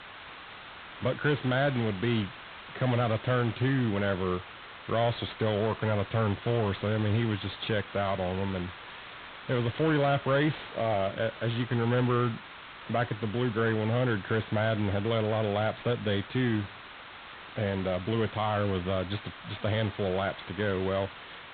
but Chris Madden would be Coming out of turn two, whenever Ross was still working out of turn four, so I mean he was just checked out on them. And it was a forty lap race. Uh, as you can remember, back at the Blue Gray one hundred, Chris Madden had led a lot of laps that day too, and uh, blew a tire with uh, just a, just a handful of laps to go. Well,